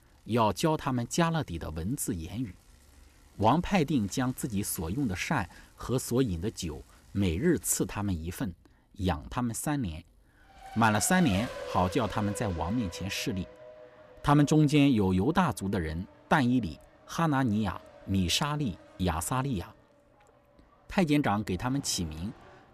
，要教他们加勒底的文字言语。王派定将自己所用的膳和所饮的酒，每日赐他们一份，养他们三年。满了三年，好叫他们在王面前侍立。他们中间有犹大族的人：但伊里哈拿尼亚、米沙利、亚撒利亚。太监长给他们起名